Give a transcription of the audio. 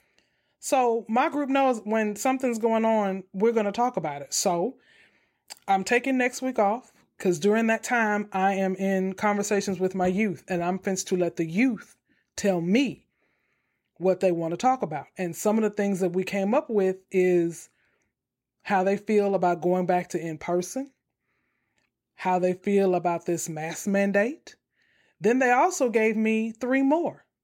so my group knows when something's going on we're going to talk about it so i'm taking next week off because during that time i am in conversations with my youth and i'm fenced to let the youth tell me what they want to talk about. And some of the things that we came up with is how they feel about going back to in person, how they feel about this mask mandate. Then they also gave me three more